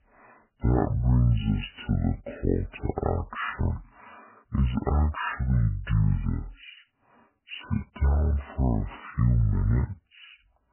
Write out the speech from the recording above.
That brings us to the call to action is actually do this. Sit down for a few minutes.